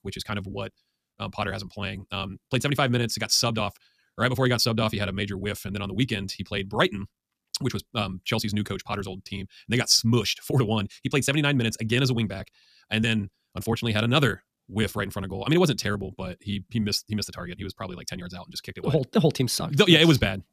which is kind of what um, Potter has him playing. Um Played 75 minutes. He got subbed off. Right before he got subbed off, he had a major whiff. And then on the weekend, he played Brighton. Which was um, Chelsea's new coach Potter's old team, and they got smushed four to one. He played seventy nine minutes again as a wing back, and then unfortunately had another whiff right in front of goal. I mean, it wasn't terrible, but he he missed he missed the target. He was probably like ten yards out and just kicked it. The wide. whole the whole team sucked. The, yeah, it was bad.